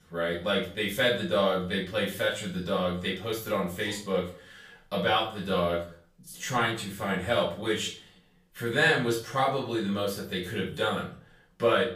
right? Like they fed the dog, they played fetch with the dog, they posted on Facebook about the dog trying to find help, which for them was probably the most that they could have done. But